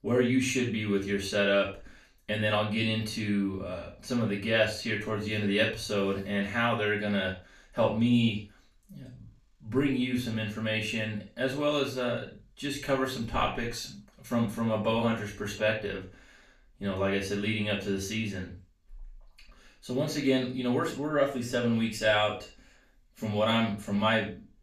where you should be with your setup. And then I'll get into uh, some of the guests here towards the end of the episode and how they're going to help me bring you some information as well as. Uh, just cover some topics from from a bow hunter's perspective you know like i said leading up to the season so once again you know we're, we're roughly seven weeks out from what i'm from my